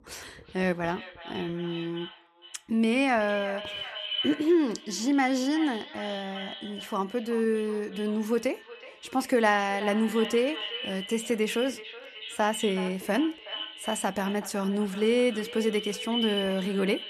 Euh, voilà. Euh, mais euh, j'imagine euh, il faut un peu de, de nouveauté. Je pense que la, la nouveauté, euh, tester des choses, ça c'est fun. Ça, ça permet de se renouveler, de se poser des questions, de rigoler.